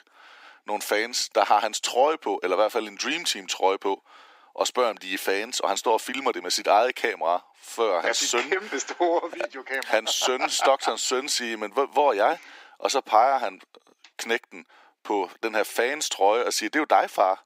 Nogle fans, der har hans trøje på, eller i hvert fald en Dream Team trøje på, og spørger, om de er fans, og han står og filmer det med sit eget kamera, før ja, hans, søn, kæmpe store hans, søn, Stockton, hans søn, Stocktons søn, siger, men hvor, er jeg? Og så peger han knægten på den her fans trøje og siger, det er jo dig, far.